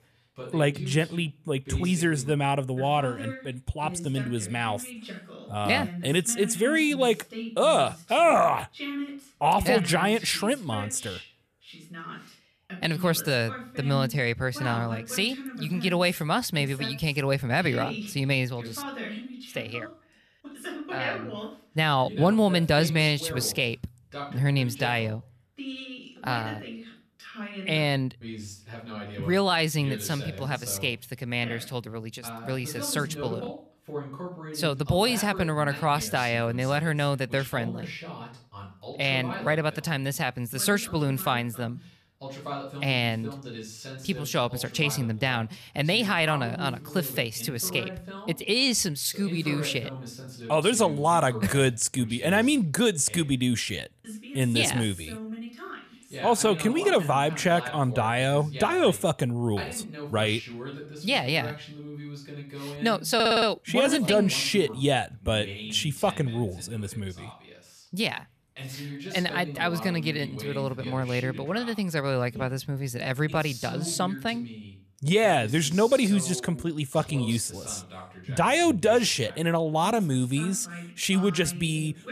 like gently like tweezers them out of the water and, and plops them into his mouth uh, yeah and it's it's very like uh. uh Awful yeah. giant shrimp monster. And of course, the, the military personnel are like, see, you can get away from us, maybe, but you can't get away from Abira. So you may as well just stay here. Um, now, one woman does manage to escape, and her name's Dio. Uh, and realizing that some people have escaped, the commander is told to really just release a search balloon. So the boys happen to run across Dio and they let her know that they're friendly and right about the time this happens the search balloon finds them and people show up and start chasing them down and they hide on a on a cliff face to escape it is some scooby doo shit oh there's a lot of good scooby and i mean good scooby doo shit in this yeah. movie also can we get a vibe check on dio dio fucking rules right yeah yeah no so she hasn't thing- done shit yet but she fucking rules in this movie yeah and I, I was going to get into it a little bit more later, but one of the things I really like about this movie is that everybody does something. Yeah, there's nobody who's just completely fucking useless. Dio does shit. And in a lot of movies, she would just be